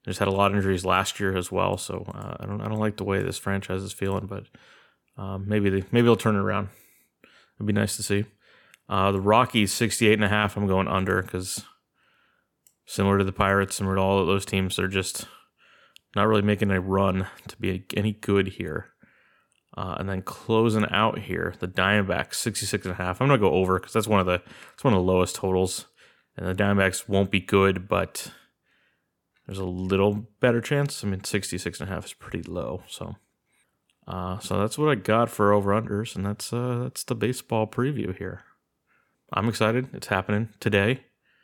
they just had a lot of injuries last year as well so uh, I don't I don't like the way this franchise is feeling but uh, maybe they maybe they will turn it around it'd be nice to see uh, the Rockies, sixty-eight and a half. I'm going under because similar to the Pirates, and to all of those teams, they're just not really making a run to be any good here. Uh, and then closing out here, the Diamondbacks, sixty-six and a half. I'm gonna go over because that's one of the that's one of the lowest totals, and the Diamondbacks won't be good, but there's a little better chance. I mean, sixty-six and a half is pretty low. So, uh, so that's what I got for over unders, and that's uh, that's the baseball preview here. I'm excited. It's happening today.